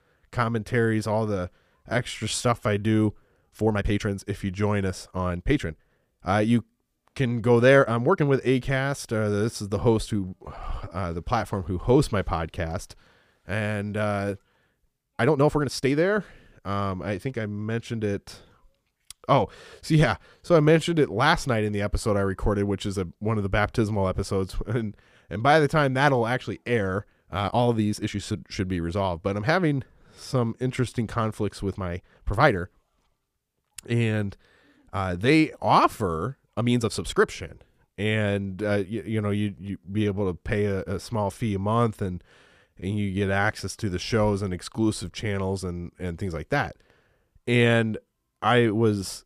commentaries, all the extra stuff I do for my patrons. If you join us on Patreon, uh, you can go there. I'm working with ACast. Uh, this is the host who, uh, the platform who hosts my podcast. And uh, I don't know if we're going to stay there. Um, I think I mentioned it. Oh, so yeah. So I mentioned it last night in the episode I recorded, which is a, one of the baptismal episodes. And, and by the time that'll actually air. Uh, all of these issues should, should be resolved, but I'm having some interesting conflicts with my provider, and uh, they offer a means of subscription, and uh, y- you know you'd, you'd be able to pay a, a small fee a month, and and you get access to the shows and exclusive channels and and things like that. And I was